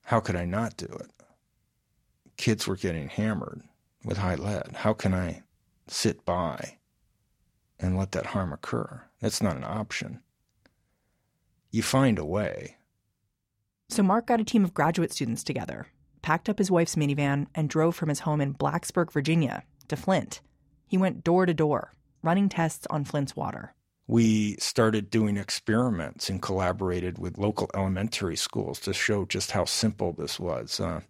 How could I not do it? Kids were getting hammered. With high lead. How can I sit by and let that harm occur? That's not an option. You find a way. So, Mark got a team of graduate students together, packed up his wife's minivan, and drove from his home in Blacksburg, Virginia, to Flint. He went door to door, running tests on Flint's water. We started doing experiments and collaborated with local elementary schools to show just how simple this was. Uh,